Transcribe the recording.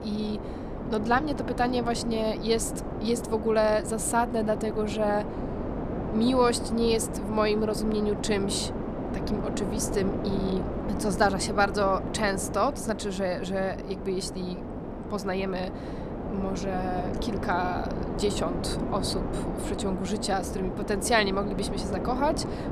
i no, dla mnie to pytanie właśnie jest, jest w ogóle zasadne, dlatego że miłość nie jest w moim rozumieniu czymś. Takim oczywistym, i co zdarza się bardzo często, to znaczy, że, że jakby jeśli poznajemy może kilkadziesiąt osób w przeciągu życia, z którymi potencjalnie moglibyśmy się zakochać,